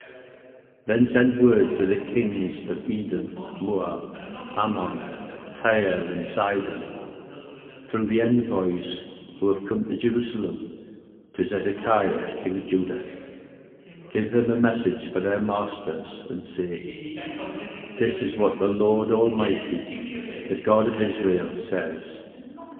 Then send word to the kings of Edom, Moab, Ammon, Tyre, and Sidon, through the envoys who have come to Jerusalem to Zedekiah king of Judah. Give them a message for their masters, and say, This is what the Lord Almighty the God of Israel says,